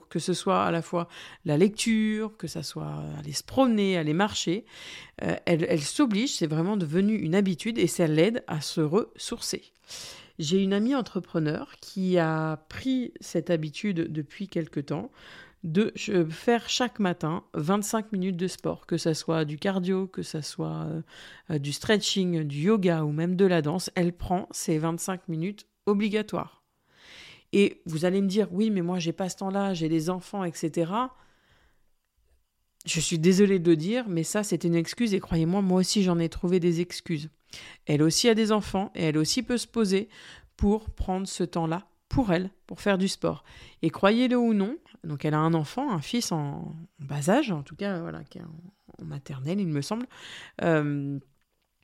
que ce soit à la fois la lecture, que ce soit aller se promener, aller marcher. Euh, elle, elle s'oblige, c'est vraiment devenu une habitude et ça l'aide à se ressourcer. J'ai une amie entrepreneur qui a pris cette habitude depuis quelques temps de faire chaque matin 25 minutes de sport, que ce soit du cardio, que ce soit du stretching, du yoga ou même de la danse, elle prend ces 25 minutes obligatoires. Et vous allez me dire, oui, mais moi, j'ai pas ce temps-là, j'ai des enfants, etc. Je suis désolée de le dire, mais ça, c'est une excuse. Et croyez-moi, moi aussi, j'en ai trouvé des excuses. Elle aussi a des enfants, et elle aussi peut se poser pour prendre ce temps-là pour elle pour faire du sport et croyez-le ou non donc elle a un enfant un fils en bas âge en tout cas voilà qui est en maternelle il me semble